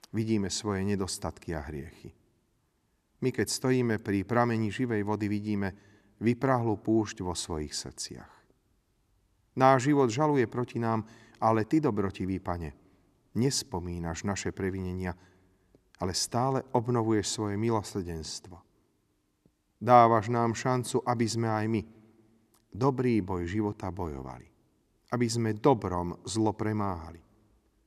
vidíme svoje nedostatky a hriechy. My, keď stojíme pri pramení živej vody, vidíme, vyprahlú púšť vo svojich srdciach. Náš život žaluje proti nám, ale ty, dobrotivý pane, nespomínaš naše previnenia, ale stále obnovuješ svoje milosledenstvo. Dávaš nám šancu, aby sme aj my dobrý boj života bojovali, aby sme dobrom zlo premáhali.